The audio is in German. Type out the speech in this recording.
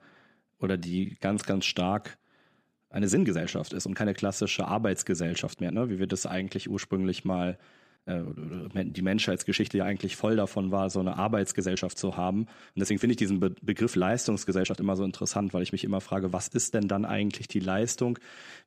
oder die ganz, ganz stark eine Sinngesellschaft ist und keine klassische Arbeitsgesellschaft mehr, ne? wie wir das eigentlich ursprünglich mal die Menschheitsgeschichte ja eigentlich voll davon war, so eine Arbeitsgesellschaft zu haben. Und deswegen finde ich diesen Begriff Leistungsgesellschaft immer so interessant, weil ich mich immer frage, was ist denn dann eigentlich die Leistung,